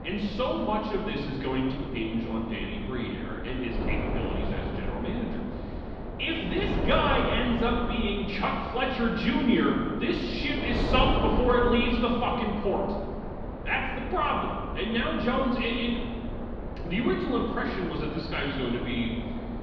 and so much of this is going to hinge on Danny Briere and his capabilities as general manager if this guy ends up being Chuck Fletcher junior this ship is sunk before it leaves the fucking port that's the problem and now Jones and, and the original impression was that this guy was going to be